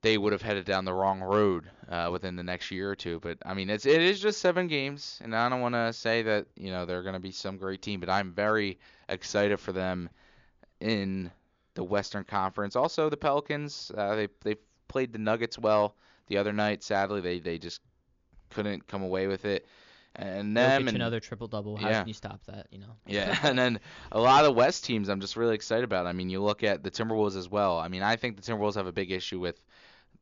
they would have headed down the wrong road uh, within the next year or two. But I mean, it's it is just seven games, and I don't want to say that you know they're going to be some great team, but I'm very excited for them in the Western Conference. Also, the Pelicans uh, they they've played the Nuggets well the other night sadly they, they just couldn't come away with it and then we'll another triple double how yeah. can you stop that you know yeah and then a lot of west teams i'm just really excited about i mean you look at the timberwolves as well i mean i think the timberwolves have a big issue with